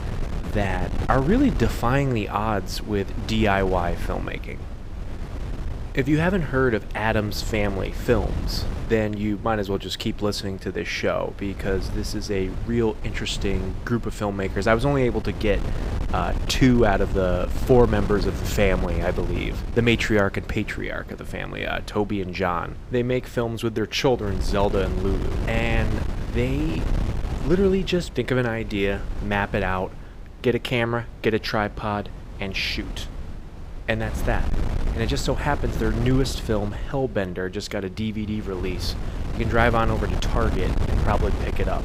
that are really defying the odds with DIY filmmaking. If you haven't heard of Adam's Family Films, then you might as well just keep listening to this show because this is a real interesting group of filmmakers. I was only able to get. Uh, two out of the four members of the family, I believe. The matriarch and patriarch of the family, uh, Toby and John. They make films with their children, Zelda and Lulu. And they literally just think of an idea, map it out, get a camera, get a tripod, and shoot. And that's that. And it just so happens their newest film, Hellbender, just got a DVD release. You can drive on over to Target and probably pick it